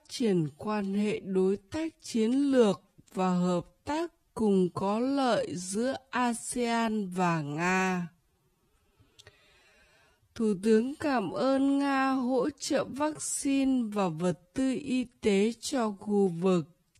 triển quan hệ đối tác chiến lược và hợp tác cùng có lợi giữa ASEAN và Nga. Thủ tướng cảm ơn Nga hỗ trợ vaccine và vật tư y tế cho khu vực,